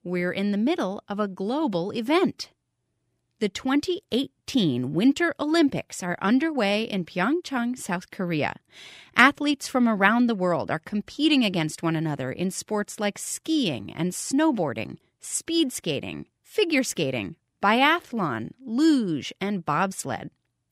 we're in the middle of a global event. The 2018 Winter Olympics are underway in Pyeongchang, South Korea. Athletes from around the world are competing against one another in sports like skiing and snowboarding, speed skating, figure skating, biathlon, luge, and bobsled.